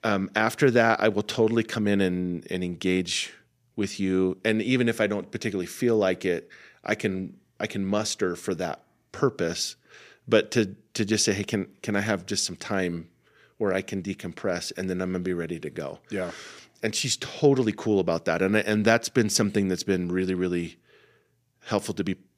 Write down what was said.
after that I will totally come in and, and engage with you, and even if I don't particularly feel like it, I can I can muster for that purpose, but to to just say, hey, can can I have just some time where I can decompress and then I'm gonna be ready to go. Yeah. And she's totally cool about that, and and that's been something that's been really really helpful to be